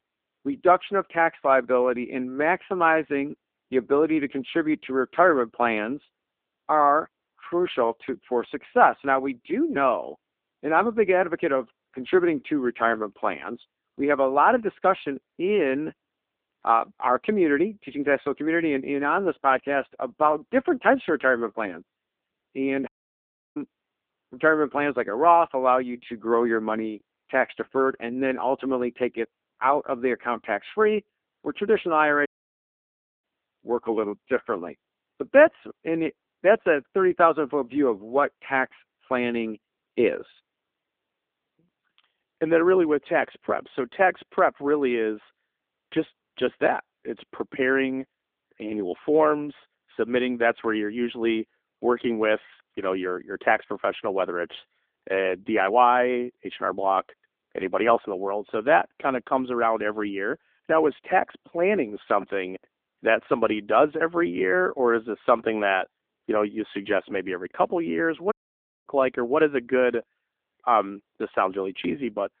Reduction of tax liability and maximizing the ability to contribute to retirement plans are crucial to, for success. Now, we do know, and I'm a big advocate of contributing to retirement plans, we have a lot of discussion in. Uh, our community, teaching So community, and, and on this podcast about different types of retirement plans and retirement plans like a Roth allow you to grow your money tax deferred and then ultimately take it out of the account tax free, where traditional IRAs work a little differently. But that's and that's a thirty thousand foot view of what tax planning is, and then really with tax prep. So tax prep really is just. Just that it's preparing annual forms, submitting. That's where you're usually working with, you know, your your tax professional, whether it's a DIY, H&R Block, anybody else in the world. So that kind of comes around every year. Now, is tax planning something that somebody does every year, or is this something that you know you suggest maybe every couple years? What look like, or what is a good? Um, this sounds really cheesy, but